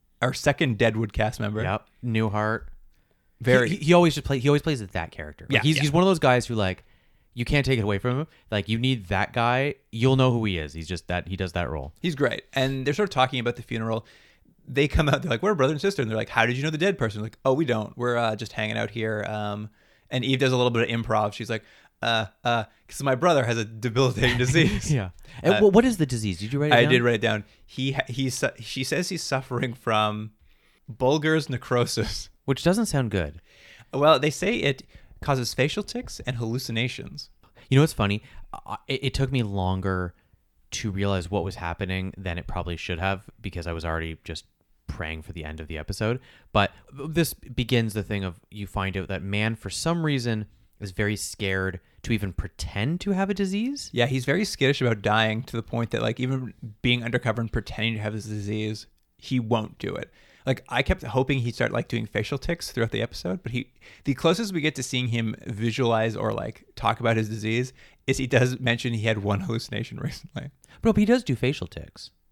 our second deadwood cast member yep new very he, he, he always just play he always plays that character like Yeah, he's yeah. he's one of those guys who like you can't take it away from him like you need that guy you'll know who he is he's just that he does that role he's great and they're sort of talking about the funeral they come out they're like we're a brother and sister and they're like how did you know the dead person like oh we don't we're uh, just hanging out here um. and eve does a little bit of improv she's like uh, uh, cause my brother has a debilitating disease. yeah. And uh, what is the disease? Did you write it I down? I did write it down. He, ha- he, su- she says he's suffering from Bulger's necrosis. Which doesn't sound good. Well, they say it causes facial tics and hallucinations. You know, what's funny. It-, it took me longer to realize what was happening than it probably should have because I was already just praying for the end of the episode. But this begins the thing of you find out that man, for some reason was very scared to even pretend to have a disease yeah he's very skittish about dying to the point that like even being undercover and pretending to have this disease he won't do it like i kept hoping he'd start like doing facial tics throughout the episode but he the closest we get to seeing him visualize or like talk about his disease is he does mention he had one hallucination recently but, oh, but he does do facial tics.